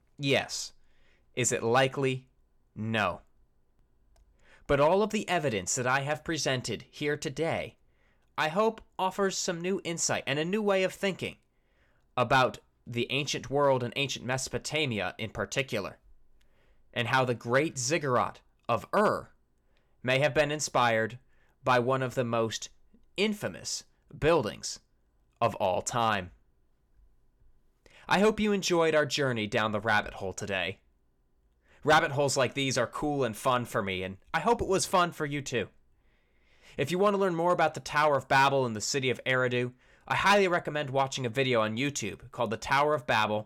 Yes. Is it likely? No. But all of the evidence that I have presented here today, I hope, offers some new insight and a new way of thinking about the ancient world and ancient Mesopotamia in particular, and how the great ziggurat of Ur may have been inspired by one of the most infamous buildings. Of all time. I hope you enjoyed our journey down the rabbit hole today. Rabbit holes like these are cool and fun for me, and I hope it was fun for you too. If you want to learn more about the Tower of Babel and the city of Eridu, I highly recommend watching a video on YouTube called The Tower of Babel